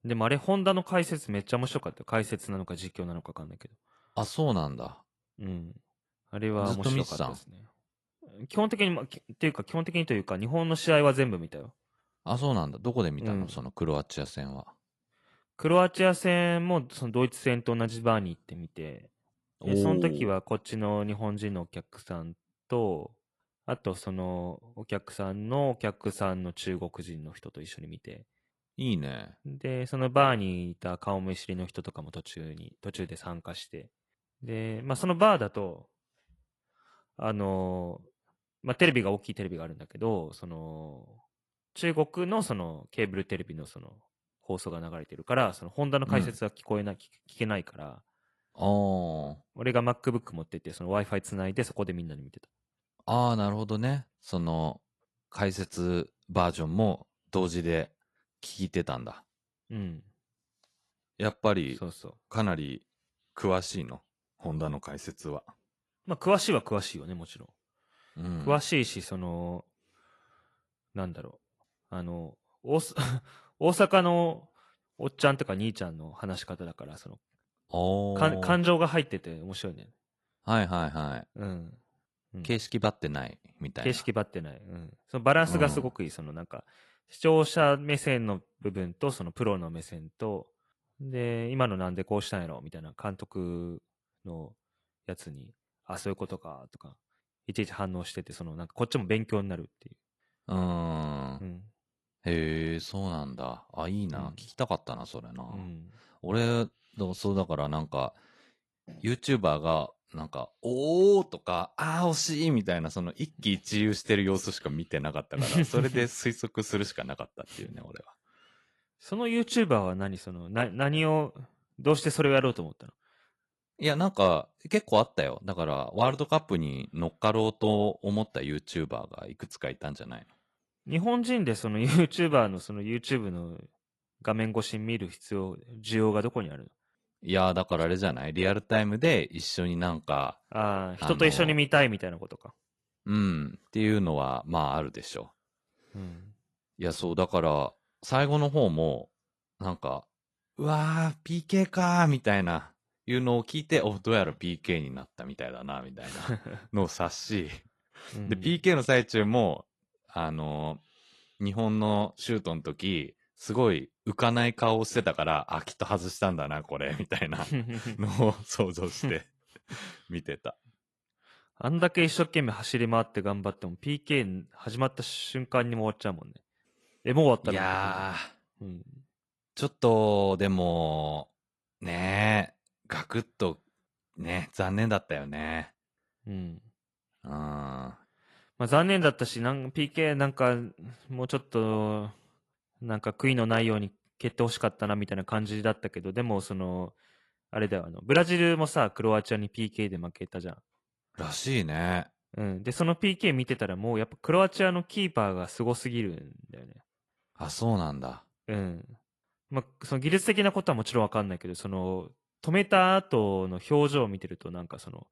でもあれ、ホンダの解説めっちゃ面白かった。解説なのか実況なのか分かんないけど。あそうなんだ。うん。あれは面白かったですね。基本的に、ま、っていうか、基本的にというか、日本の試合は全部見たよ。あ、そうなんだ。どこで見たの、うん、そのクロアチア戦はクロアチア戦もそのドイツ戦と同じバーに行ってみてで、その時はこっちの日本人のお客さんとあとそのお客さんのお客さんの中国人の人と一緒に見ていいねでそのバーにいた顔見知りの人とかも途中に、途中で参加してでまあそのバーだとあのまあテレビが大きいテレビがあるんだけどその中国の,そのケーブルテレビの,その放送が流れてるから、そのホンダの解説は聞,こえない、うん、聞けないからお、俺が MacBook 持っててその Wi-Fi つないでそこでみんなに見てた。ああ、なるほどね。その解説バージョンも同時で聞いてたんだ。うん。やっぱりそうそうかなり詳しいの、ホンダの解説は。まあ、詳しいは詳しいよね、もちろん,、うん。詳しいし、その、なんだろう。あの大阪のおっちゃんとか兄ちゃんの話し方だからその感情が入ってて面白いねはいはいはい、うん、形式ばってないみたいな形式ばってない、うん、そのバランスがすごくいい、うん、そのなんか視聴者目線の部分とそのプロの目線とで今のなんでこうしたいのみたいな監督のやつにあそういうことかとかいちいち反応しててそのなんかこっちも勉強になるっていうう,ーんうんへーそうなんだ。あ、いいな。聞きたかったな、うん、それな、うん。俺、そうだから、なんか、YouTuber が、なんか、おーとか、あー、惜しいみたいな、その、一喜一憂してる様子しか見てなかったから、それで推測するしかなかったっていうね、俺は。その YouTuber は何、そのな、何を、どうしてそれをやろうと思ったのいや、なんか、結構あったよ。だから、ワールドカップに乗っかろうと思った YouTuber がいくつかいたんじゃないの日本人でその YouTuber のその YouTube の画面越しに見る必要、需要がどこにあるのいや、だからあれじゃない、リアルタイムで一緒になんか。あ,あ人と一緒に見たいみたいなことか。うん、っていうのはまああるでしょうん。いや、そう、だから最後の方もなんか、うわー、PK かーみたいないうのを聞いて、お どうやら PK になったみたいだなみたいなのを察し 、うん。で、PK の最中も、あの日本のシュートの時すごい浮かない顔をしてたから、あきっと外したんだな、これみたいなのを想像して見てた。あんだけ一生懸命走り回って頑張っても、PK 始まった瞬間にも終わっちゃうもんね。もう終わったらいや、うん、ちょっとでも、ね、ガクッとね残念だったよね。うん、うん残念だったし、な PK なんか、もうちょっと、なんか悔いのないように蹴ってほしかったなみたいな感じだったけど、でも、その、あれだよあの、ブラジルもさ、クロアチアに PK で負けたじゃん。らしいね。うん。で、その PK 見てたら、もうやっぱクロアチアのキーパーがすごすぎるんだよね。あ、そうなんだ。うん。まあ、その技術的なことはもちろん分かんないけど、その、止めた後の表情を見てると、なんかその